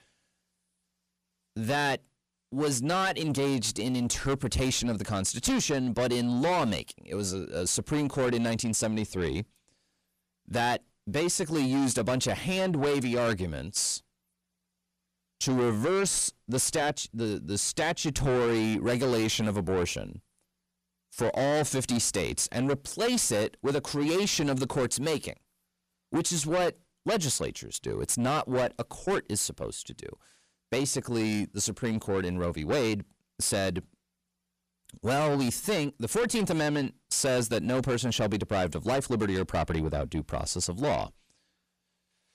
That was not engaged in interpretation of the Constitution, but in lawmaking. It was a, a Supreme Court in 1973 that basically used a bunch of hand wavy arguments to reverse the, statu- the, the statutory regulation of abortion for all 50 states and replace it with a creation of the court's making, which is what legislatures do. It's not what a court is supposed to do. Basically, the Supreme Court in Roe v. Wade said, Well, we think the 14th Amendment says that no person shall be deprived of life, liberty, or property without due process of law.